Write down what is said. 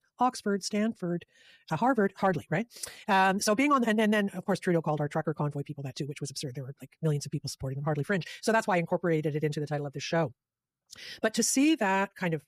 Oxford, Stanford, uh, Harvard hardly, right? Um, so being on, and then, and then of course, Trudeau called our trucker convoy people that too, which was absurd. There were like millions of people supporting them, hardly fringe. So that's why I incorporated it into the title of this show. But to see that kind of